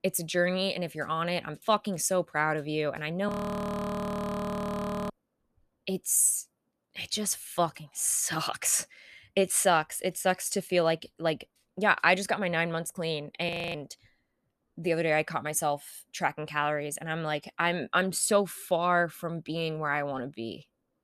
it's a journey, and if you're on it, I'm fucking so proud of you, and I know it's it just fucking sucks. It sucks. It sucks to feel like like yeah, I just got my 9 months clean and the other day I caught myself tracking calories and I'm like I'm I'm so far from being where I want to be.